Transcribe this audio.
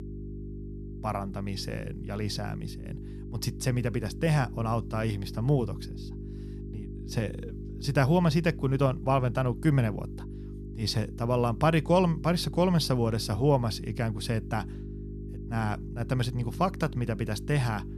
parantamiseen ja lisäämiseen. Mutta sitten se, mitä pitäisi tehdä, on auttaa ihmistä muutoksessa. Niin se, sitä huomaa kun nyt on valventanut kymmenen vuotta. Niin se tavallaan pari kolm, parissa kolmessa vuodessa huomasi ikään kuin se, että, että nämä, nämä tämmöiset niin faktat, mitä pitäisi tehdä,